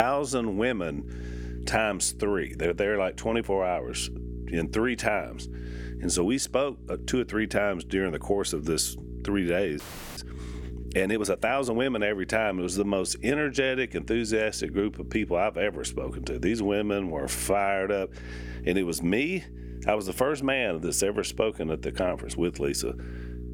women times three they're there like 24 hours in three times and so we spoke two or three times during the course of this three days and it was a thousand women every time. It was the most energetic, enthusiastic group of people I've ever spoken to. These women were fired up. And it was me. I was the first man that's ever spoken at the conference with Lisa.